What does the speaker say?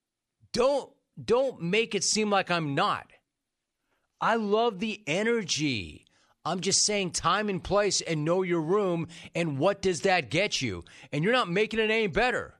Don't don't make it seem like I'm not. I love the energy. I'm just saying time and place and know your room and what does that get you? And you're not making it any better.